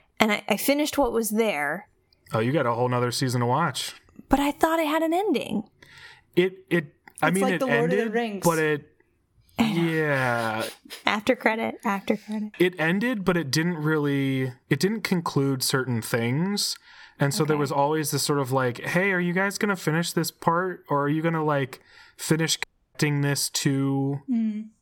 and I, I finished what was there oh you got a whole nother season to watch but i thought it had an ending it it i it's mean like it the Lord ended of the Rings. but it yeah, yeah. After Credit After Credit It ended but it didn't really it didn't conclude certain things and so okay. there was always this sort of like hey are you guys going to finish this part or are you going to like finish connecting this to